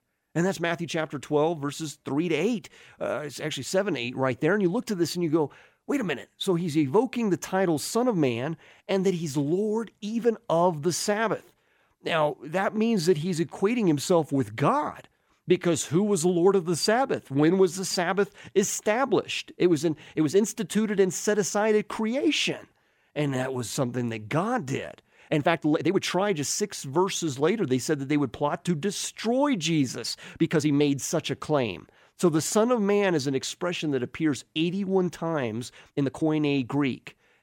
and that's matthew chapter 12 verses 3 to 8 uh, it's actually 7 to 8 right there and you look to this and you go wait a minute so he's evoking the title son of man and that he's lord even of the sabbath now that means that he's equating himself with god because who was the Lord of the Sabbath? When was the Sabbath established? It was, in, it was instituted and set aside at creation. And that was something that God did. And in fact, they would try just six verses later, they said that they would plot to destroy Jesus because he made such a claim. So the Son of Man is an expression that appears 81 times in the Koine Greek.